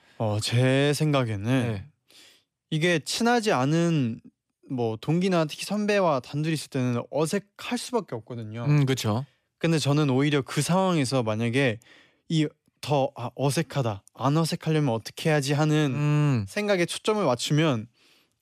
어, 제 생각에는 네. 이게 친하지 않은 뭐 동기나 특히 선배와 단둘이 있을 때는 어색할 수밖에 없거든요. 음, 그렇 근데 저는 오히려 그 상황에서 만약에 이더 아, 어색하다 안 어색하려면 어떻게 해야지 하는 음. 생각에 초점을 맞추면